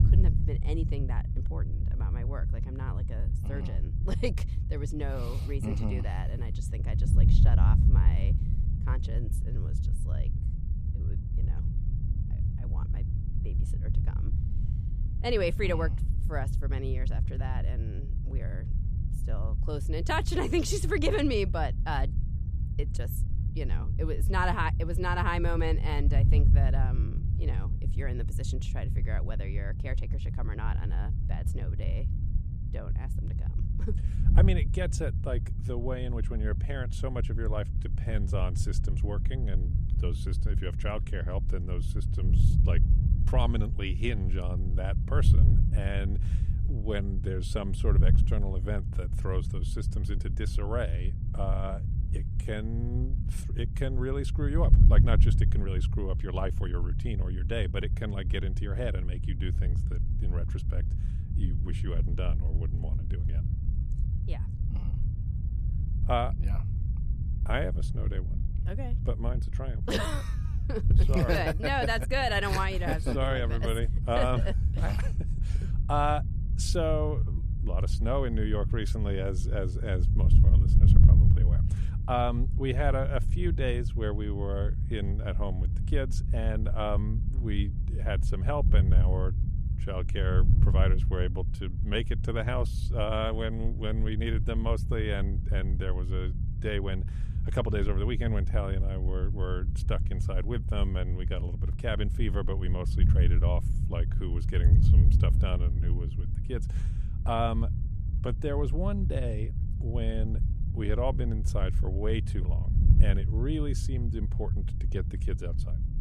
couldn't have been anything that important about my work. like i'm not like a surgeon. Mm-hmm. like there was no reason mm-hmm. to do that. and i just think i just like shut off my conscience and was just like, it would, you know, i, I want my babysitter to come. anyway, frida mm-hmm. worked for us for many years after that. and we are still close and in touch. and i think she's forgiven me. but, uh, it just you know it was not a high it was not a high moment and i think that um you know if you're in the position to try to figure out whether your caretaker should come or not on a bad snow day don't ask them to come i mean it gets at like the way in which when you're a parent so much of your life depends on systems working and those systems if you have child care help then those systems like prominently hinge on that person and when there's some sort of external event that throws those systems into disarray uh it can it can really screw you up. Like not just it can really screw up your life or your routine or your day, but it can like get into your head and make you do things that, in retrospect, you wish you hadn't done or wouldn't want to do again. Yeah. Mm. Uh, yeah. I have a snow day one. Okay. But mine's a triumph. Sorry. Good. No, that's good. I don't want you to have. Sorry, to everybody. uh. uh so, a lot of snow in New York recently, as as as most of our listeners are probably aware. Um, we had a, a few days where we were in at home with the kids, and um, we had some help, and now child care providers were able to make it to the house uh, when when we needed them mostly and and there was a day when a couple days over the weekend when Tally and I were, were stuck inside with them and we got a little bit of cabin fever but we mostly traded off like who was getting some stuff done and who was with the kids um, but there was one day when we had all been inside for way too long and it really seemed important to get the kids outside